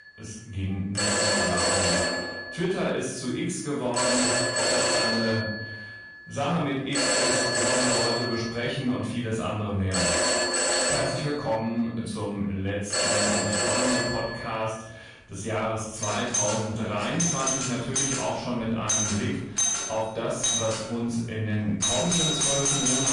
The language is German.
es ging nicht nur darum. Twitter ist zu X geworden, ob das eine Sache mit X ist, wollen wir heute besprechen und vieles andere mehr. Herzlich willkommen zum letzten The Economy Podcast des Jahres 2023. Natürlich auch schon mit einem Blick auf das, was uns in den kommenden zwölf